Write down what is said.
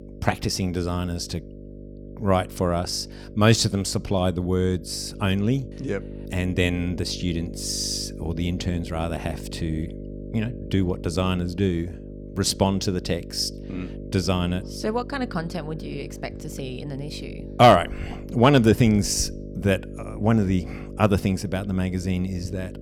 practising designers to write for us. Most of them supply the words only. Yep and then the students or the interns rather have to you know do what designers do respond to the text mm. design it so what kind of content would you expect to see in an issue all right one of the things that uh, one of the other things about the magazine is that